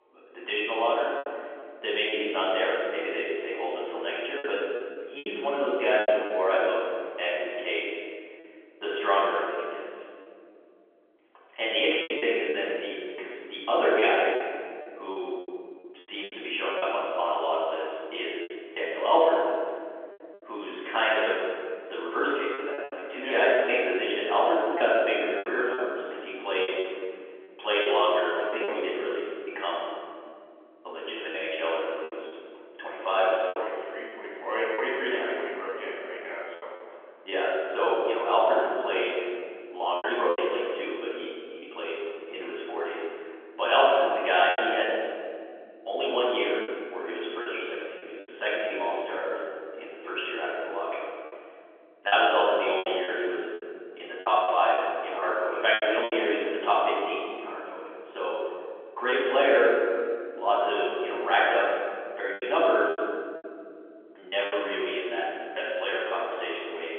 additional honor then maybe he's not there maybe they they hold him till next year but he's one of those guys where the more i look at his case the stronger i think it gets and the interesting thing is then the cuz the other guy who seems to be showing up on, on a lot of lists is Daniel Alfredson. Who's kind of the reverse case of that. Like two yeah. guys, same position. Alfredson's got the bigger career numbers. Cause he played, played longer. Like St. Louis didn't really become a legitimate NHL until he was 25 or so. 23, 24. Oh yeah. 23 is I yeah. think when he broke in. Right. Yeah. So, yeah. So, you know, Alfredson played longer. He broke in late too, but he, he played into his forties, but Alfredson's a guy he had, only one year where he was a first or second team. He was a second team All Star in in the first year after the lockout. That was also the only year he was a, in the top five in hard voting. In fact, it was the only year he was in the top 15 in hard voting. So, great player, lots of, you know, racked up very good numbers. Never really in that best player conversation the way